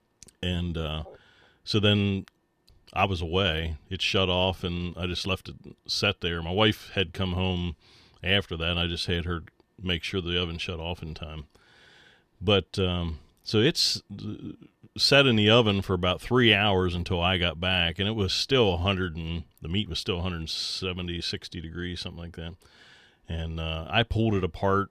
And uh, so then I was away. It shut off and I just left it set there. My wife had come home after that. And I just had her make sure the oven shut off in time. But um, so it's set in the oven for about three hours until I got back and it was still hundred and the meat was still 170, 60 degrees, something like that. And, uh, I pulled it apart